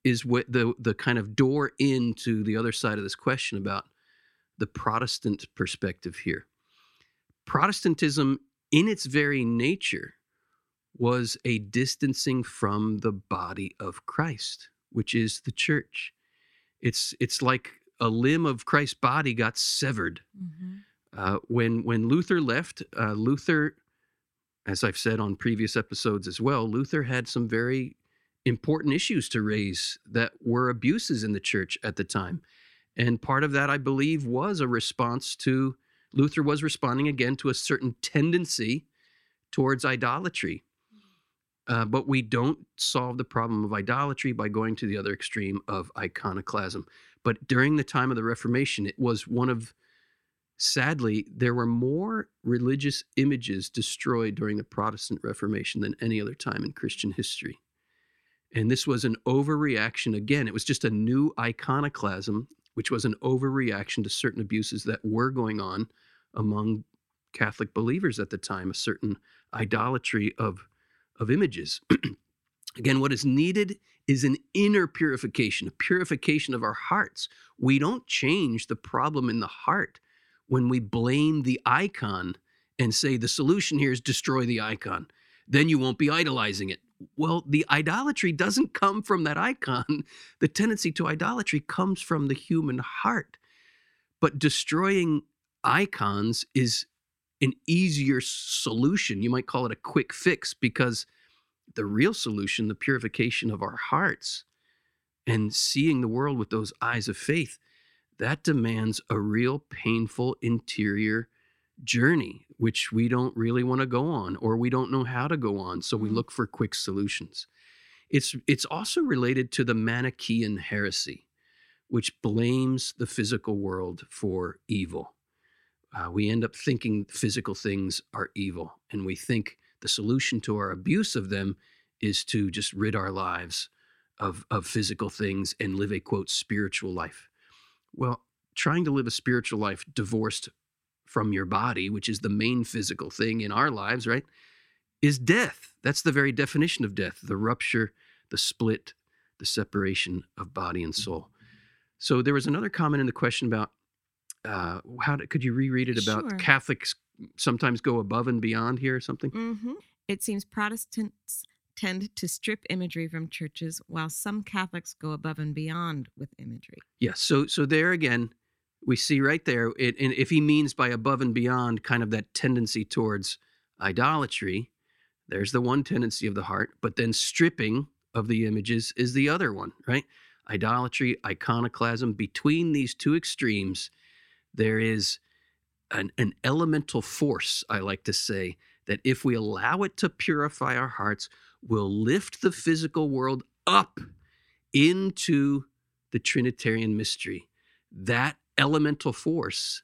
is what the the kind of door into the other side of this question about the protestant perspective here protestantism in its very nature was a distancing from the body of Christ which is the church it's it's like a limb of Christ's body got severed mm-hmm. uh, when when Luther left. Uh, Luther, as I've said on previous episodes as well, Luther had some very important issues to raise that were abuses in the church at the time, and part of that, I believe, was a response to Luther was responding again to a certain tendency towards idolatry. Uh, but we don't solve the problem of idolatry by going to the other extreme of iconoclasm. But during the time of the Reformation, it was one of, sadly, there were more religious images destroyed during the Protestant Reformation than any other time in Christian history. And this was an overreaction. Again, it was just a new iconoclasm, which was an overreaction to certain abuses that were going on among Catholic believers at the time, a certain idolatry of, of images. Again, what is needed. Is an inner purification, a purification of our hearts. We don't change the problem in the heart when we blame the icon and say the solution here is destroy the icon. Then you won't be idolizing it. Well, the idolatry doesn't come from that icon. The tendency to idolatry comes from the human heart. But destroying icons is an easier solution. You might call it a quick fix because. The real solution, the purification of our hearts and seeing the world with those eyes of faith, that demands a real painful interior journey, which we don't really want to go on or we don't know how to go on. So we look for quick solutions. It's, it's also related to the Manichaean heresy, which blames the physical world for evil. Uh, we end up thinking physical things are evil and we think. The solution to our abuse of them is to just rid our lives of, of physical things and live a quote spiritual life. Well, trying to live a spiritual life divorced from your body, which is the main physical thing in our lives, right, is death. That's the very definition of death the rupture, the split, the separation of body and soul. Mm-hmm. So there was another comment in the question about uh, how did, could you reread it about sure. Catholics? Sometimes go above and beyond here or something. Mm-hmm. It seems Protestants tend to strip imagery from churches, while some Catholics go above and beyond with imagery. Yes, yeah, so so there again, we see right there. It, and if he means by above and beyond, kind of that tendency towards idolatry, there's the one tendency of the heart. But then stripping of the images is the other one, right? Idolatry, iconoclasm. Between these two extremes, there is. An, an elemental force, I like to say, that if we allow it to purify our hearts, will lift the physical world up into the Trinitarian mystery. That elemental force